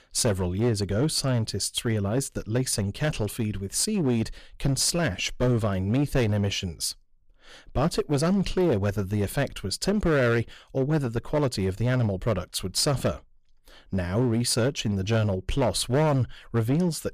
Several years ago, scientists realised that lacing cattle feed with seaweed can slash bovine methane emissions. But it was unclear whether the effect was temporary or whether the quality of the animal products would suffer. Now research in the journal PLOS ONE reveals